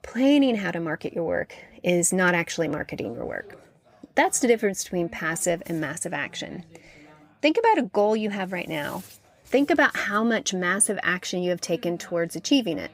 planning how to market your work, is not actually marketing your work. That's the difference between passive and massive action. Think about a goal you have right now. Think about how much massive action you have taken towards achieving it.